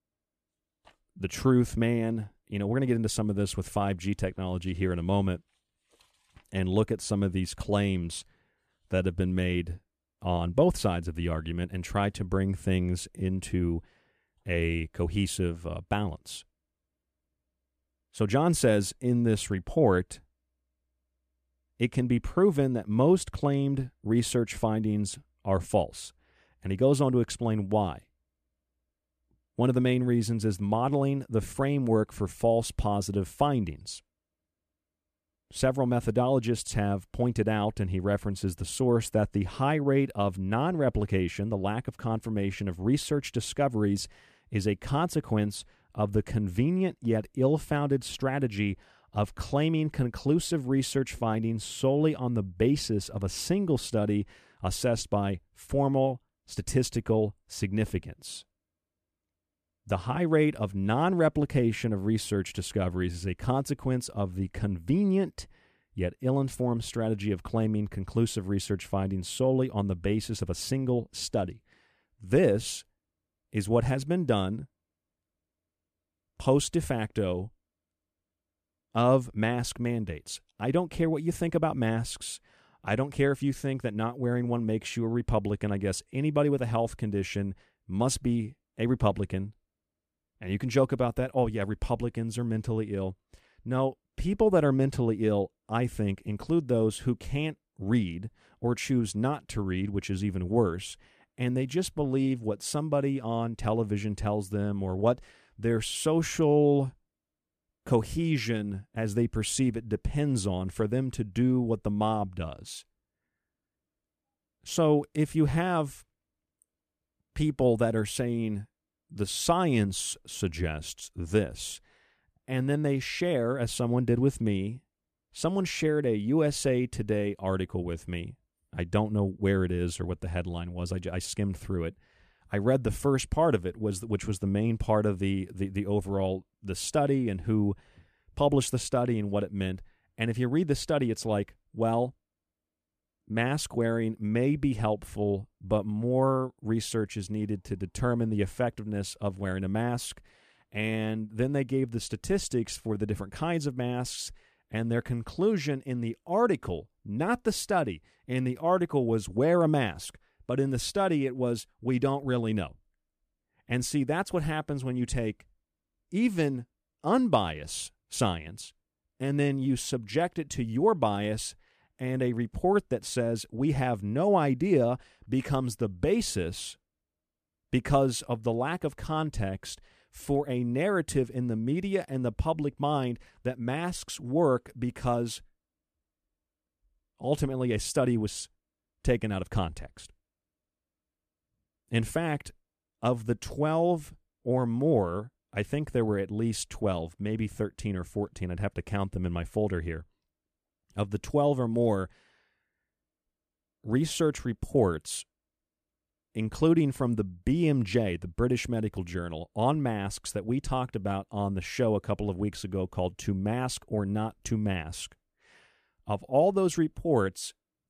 the truth, man. You know, we're going to get into some of this with 5G technology here in a moment and look at some of these claims that have been made on both sides of the argument and try to bring things into a cohesive uh, balance. So, John says in this report, it can be proven that most claimed research findings are false. And he goes on to explain why. One of the main reasons is modeling the framework for false positive findings. Several methodologists have pointed out, and he references the source, that the high rate of non replication, the lack of confirmation of research discoveries, is a consequence. Of the convenient yet ill founded strategy of claiming conclusive research findings solely on the basis of a single study assessed by formal statistical significance. The high rate of non replication of research discoveries is a consequence of the convenient yet ill informed strategy of claiming conclusive research findings solely on the basis of a single study. This is what has been done. Post de facto of mask mandates. I don't care what you think about masks. I don't care if you think that not wearing one makes you a Republican. I guess anybody with a health condition must be a Republican. And you can joke about that. Oh, yeah, Republicans are mentally ill. No, people that are mentally ill, I think, include those who can't read or choose not to read, which is even worse. And they just believe what somebody on television tells them or what. Their social cohesion as they perceive it depends on for them to do what the mob does. So, if you have people that are saying the science suggests this, and then they share, as someone did with me, someone shared a USA Today article with me. I don't know where it is or what the headline was, I skimmed through it. I read the first part of it, which was the main part of the, the, the overall the study, and who published the study and what it meant. And if you read the study, it's like, well, mask wearing may be helpful, but more research is needed to determine the effectiveness of wearing a mask. And then they gave the statistics for the different kinds of masks, and their conclusion in the article, not the study, in the article was "Wear a mask." But in the study, it was, we don't really know. And see, that's what happens when you take even unbiased science and then you subject it to your bias, and a report that says, we have no idea becomes the basis because of the lack of context for a narrative in the media and the public mind that masks work because ultimately a study was taken out of context. In fact, of the 12 or more, I think there were at least 12, maybe 13 or 14, I'd have to count them in my folder here. Of the 12 or more research reports, including from the BMJ, the British Medical Journal, on masks that we talked about on the show a couple of weeks ago called To Mask or Not to Mask, of all those reports,